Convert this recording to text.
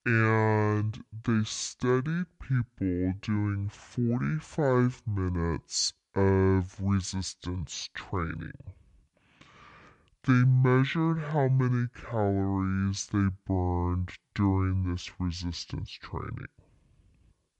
and they studied people doing 45 minutes of resistance training. They measured how many calories they burned during this resistance training.